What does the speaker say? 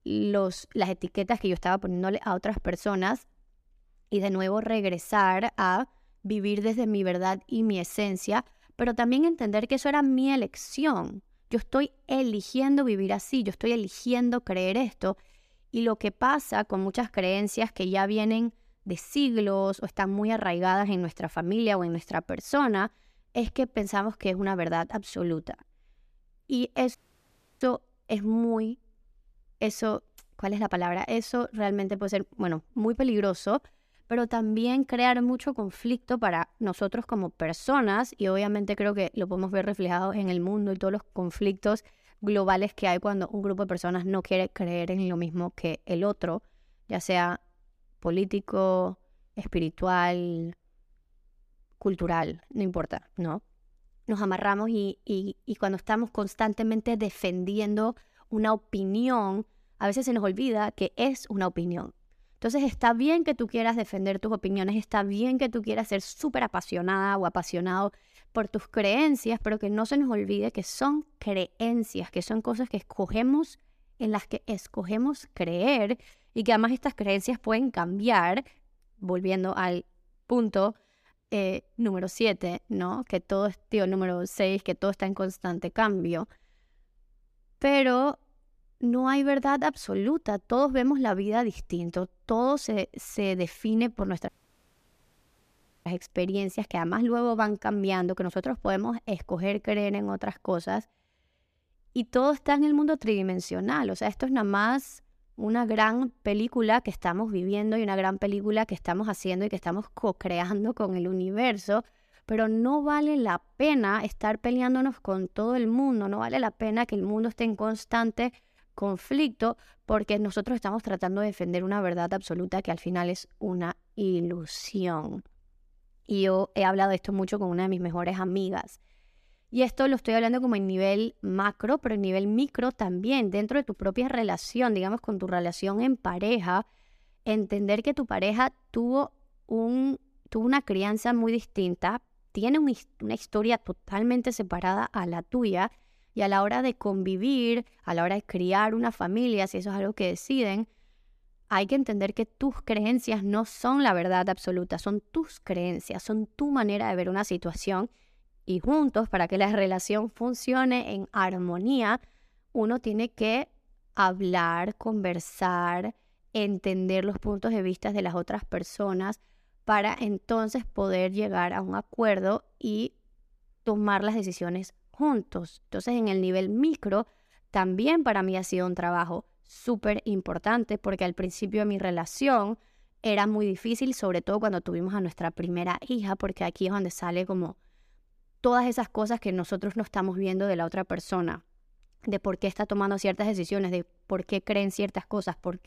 los las etiquetas que yo estaba poniéndole a otras personas y de nuevo regresar a vivir desde mi verdad y mi esencia, pero también entender que eso era mi elección. Yo estoy eligiendo vivir así, yo estoy eligiendo creer esto y lo que pasa con muchas creencias que ya vienen de siglos o están muy arraigadas en nuestra familia o en nuestra persona es que pensamos que es una verdad absoluta. Y eso es muy, eso, ¿cuál es la palabra? Eso realmente puede ser, bueno, muy peligroso, pero también crear mucho conflicto para nosotros como personas, y obviamente creo que lo podemos ver reflejado en el mundo y todos los conflictos globales que hay cuando un grupo de personas no quiere creer en lo mismo que el otro, ya sea político, espiritual, cultural, no importa, ¿no? nos amarramos y, y, y cuando estamos constantemente defendiendo una opinión, a veces se nos olvida que es una opinión. Entonces está bien que tú quieras defender tus opiniones, está bien que tú quieras ser súper apasionada o apasionado por tus creencias, pero que no se nos olvide que son creencias, que son cosas que escogemos, en las que escogemos creer y que además estas creencias pueden cambiar, volviendo al punto. Número 7, ¿no? Que todo es tío, número 6, que todo está en constante cambio. Pero no hay verdad absoluta, todos vemos la vida distinto, todo se se define por nuestras experiencias que además luego van cambiando, que nosotros podemos escoger creer en otras cosas y todo está en el mundo tridimensional, o sea, esto es nada más una gran película que estamos viviendo y una gran película que estamos haciendo y que estamos co-creando con el universo. Pero no vale la pena estar peleándonos con todo el mundo, no vale la pena que el mundo esté en constante conflicto porque nosotros estamos tratando de defender una verdad absoluta que al final es una ilusión. Y yo he hablado de esto mucho con una de mis mejores amigas. Y esto lo estoy hablando como en nivel macro, pero en nivel micro también, dentro de tu propia relación, digamos con tu relación en pareja, entender que tu pareja tuvo, un, tuvo una crianza muy distinta tiene una historia totalmente separada a la tuya y a la hora de convivir, a la hora de criar una familia, si eso es algo que deciden, hay que entender que tus creencias no son la verdad absoluta, son tus creencias, son tu manera de ver una situación y juntos, para que la relación funcione en armonía, uno tiene que hablar, conversar, entender los puntos de vista de las otras personas. Para entonces poder llegar a un acuerdo y tomar las decisiones juntos. Entonces, en el nivel micro, también para mí ha sido un trabajo súper importante, porque al principio de mi relación era muy difícil, sobre todo cuando tuvimos a nuestra primera hija, porque aquí es donde sale como todas esas cosas que nosotros no estamos viendo de la otra persona, de por qué está tomando ciertas decisiones, de por qué creen ciertas cosas, por